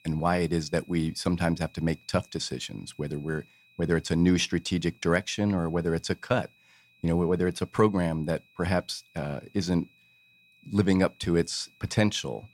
and why it is that we sometimes have to make tough decisions whether we're whether it's a new strategic direction or whether it's a cut you know whether it's a program that perhaps uh, isn't living up to its potential